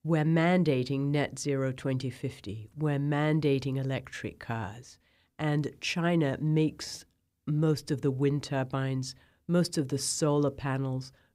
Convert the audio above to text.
We're mandating net zero 2050, we're mandating electric cars, and China makes most of the wind turbines, most of the solar panels,